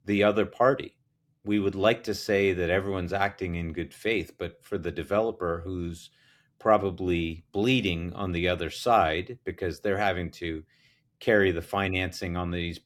the other party. We would like to say that everyone's acting in good faith, but for the developer who's probably bleeding on the other side because they're having to carry the financing on these